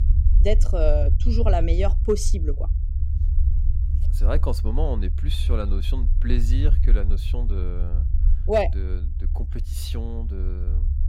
d'être euh, toujours la meilleure possible quoi. C'est vrai qu'en ce moment, on est plus sur la notion de plaisir que la notion de, ouais. de, de compétition. De...